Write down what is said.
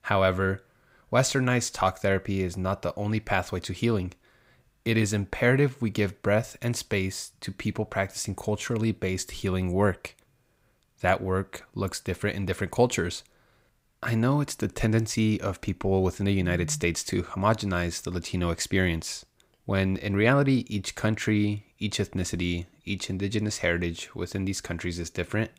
However, westernized talk therapy is not the only pathway to healing. It is imperative we give breath and space to people practicing culturally based healing work. That work looks different in different cultures. I know it's the tendency of people within the United States to homogenize the Latino experience, when in reality, each country, each ethnicity, each indigenous heritage within these countries is different